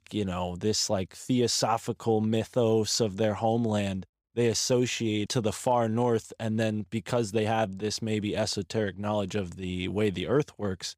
you know, this like theosophical mythos of their homeland they associate to the far north and then because they have this maybe esoteric knowledge of the way the earth works